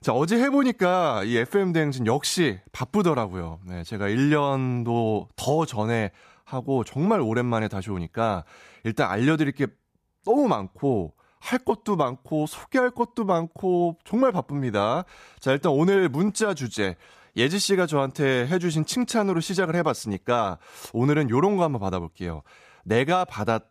자, 어제 해보니까 이 FM대행진 역시 바쁘더라고요. 네, 제가 1년도 더 전에 하고 정말 오랜만에 다시 오니까 일단 알려드릴 게 너무 많고, 할 것도 많고 소개할 것도 많고 정말 바쁩니다 자 일단 오늘 문자 주제 예지씨가 저한테 해주신 칭찬으로 시작을 해봤으니까 오늘은 이런 거 한번 받아볼게요 내가